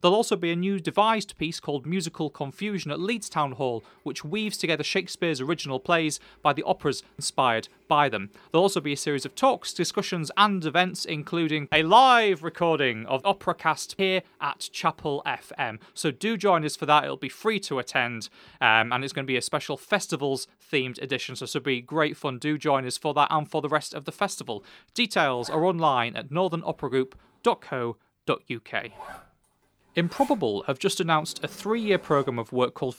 There'll also be a new devised piece called Musical Confusion at Leeds Town Hall, which weaves together Shakespeare's original plays by the operas inspired by them. There'll also be a series of talks, discussions, and events, including a live recording. Of Operacast here at Chapel FM. So do join us for that. It'll be free to attend um, and it's going to be a special festivals themed edition. So it'll be great fun. Do join us for that and for the rest of the festival. Details are online at northernoperagroup.co.uk. Improbable have just announced a three year programme of work called